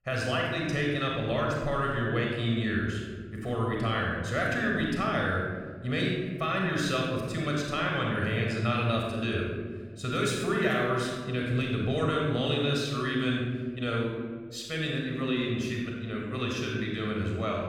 has likely taken up a large part of your waking years before retirement. So after you retire, you may find yourself with too much time on your hands and not enough to do. So those free hours, you know, can lead to boredom, loneliness or even, you know, spending that you really even should you know really shouldn't be doing as well